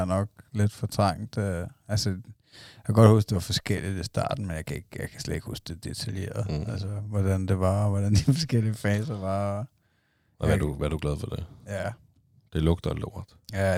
jeg nok lidt fortrængt. altså, jeg kan godt huske, det var forskelligt i starten, men jeg kan, ikke, jeg kan slet ikke huske det detaljeret. Mm. Altså, hvordan det var, og hvordan de forskellige faser var. Og Nå, hvad, er du, hvad, er du, glad for det? Ja. Det lugter af lort. Ja,